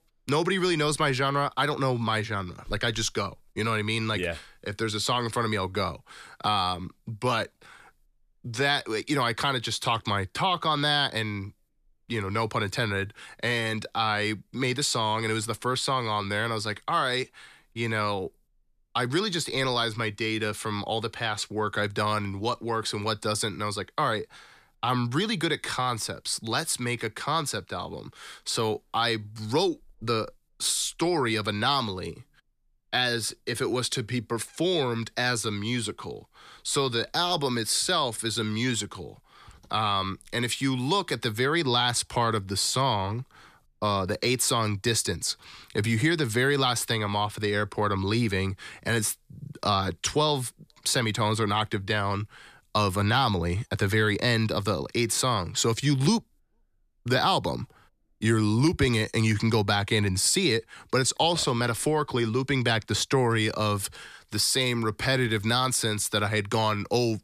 nobody really knows my genre i don't know my genre like i just go you know what i mean like yeah. if there's a song in front of me i'll go um, but that you know i kind of just talked my talk on that and you know no pun intended and i made the song and it was the first song on there and i was like all right you know I really just analyzed my data from all the past work I've done and what works and what doesn't. And I was like, all right, I'm really good at concepts. Let's make a concept album. So I wrote the story of Anomaly as if it was to be performed as a musical. So the album itself is a musical. Um, and if you look at the very last part of the song, uh, the eighth song, Distance. If you hear the very last thing, I'm off of the airport, I'm leaving, and it's uh, 12 semitones or an octave down of anomaly at the very end of the eighth song. So if you loop the album, you're looping it and you can go back in and see it, but it's also metaphorically looping back the story of the same repetitive nonsense that I had gone, oh, ov-